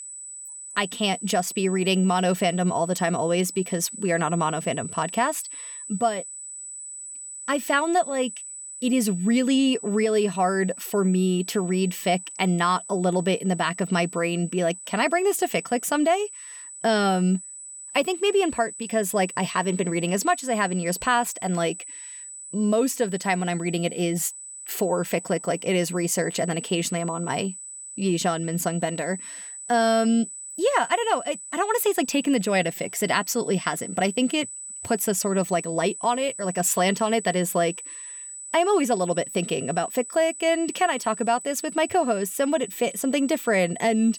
I can't just be reading mono fandom all the time always because we are not a mono monofandom podcast. But I found that like it is really, really hard for me to read fic and not a little bit in the back of my brain be like, Can I bring this to Fit click someday? Um I think maybe in part because like I haven't been reading as much as I have in years past, and like most of the time when I'm reading it is for fic like it is research and then occasionally i'm on my yishan min sung bender um yeah i don't know i, I don't want to say it's like taken the joy out of fic it absolutely hasn't but i think it puts a sort of like light on it or like a slant on it that is like i'm always a little bit thinking about fic and can i talk about this with my co-hosts and would it fit something different and